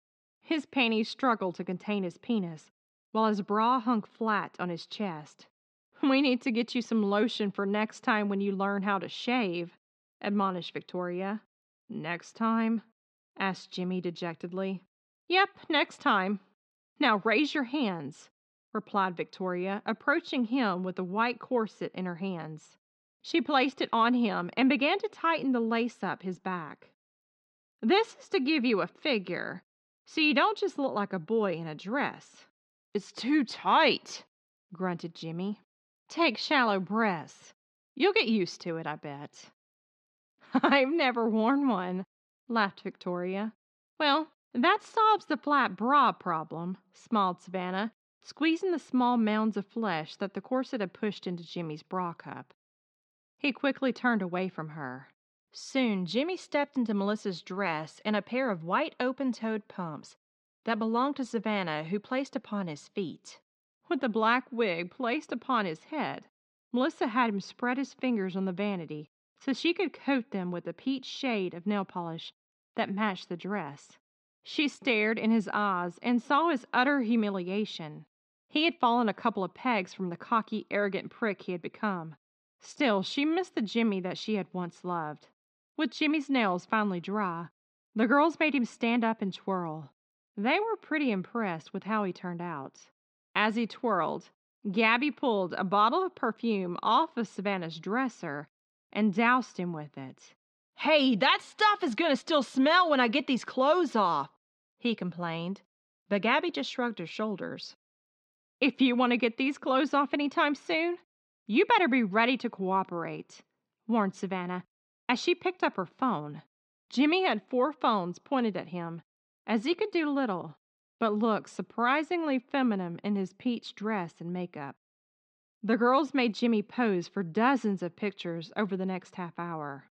his panties struggled to contain his penis while his bra hung flat on his chest. we need to get you some lotion for next time when you learn how to shave admonished victoria next time asked jimmy dejectedly yep next time now raise your hands replied victoria approaching him with a white corset in her hands. She placed it on him and began to tighten the lace up his back. This is to give you a figure, so you don't just look like a boy in a dress. It's too tight, grunted Jimmy. Take shallow breaths. You'll get used to it, I bet. I've never worn one, laughed Victoria. Well, that solves the flat bra problem, smiled Savannah, squeezing the small mounds of flesh that the corset had pushed into Jimmy's bra cup. He quickly turned away from her. Soon, Jimmy stepped into Melissa's dress and a pair of white open-toed pumps that belonged to Savannah who placed upon his feet. With the black wig placed upon his head, Melissa had him spread his fingers on the vanity so she could coat them with the peach shade of nail polish that matched the dress. She stared in his eyes and saw his utter humiliation. He had fallen a couple of pegs from the cocky, arrogant prick he had become. Still, she missed the Jimmy that she had once loved with Jimmy's nails finally dry. The girls made him stand up and twirl. They were pretty impressed with how he turned out as he twirled. Gabby pulled a bottle of perfume off of Savannah's dresser and doused him with it. Hey, that stuff is going to still smell when I get these clothes off," He complained, but Gabby just shrugged her shoulders. If you want to get these clothes off time soon. You better be ready to cooperate, warned Savannah as she picked up her phone. Jimmy had four phones pointed at him, as he could do little but look surprisingly feminine in his peach dress and makeup. The girls made Jimmy pose for dozens of pictures over the next half hour.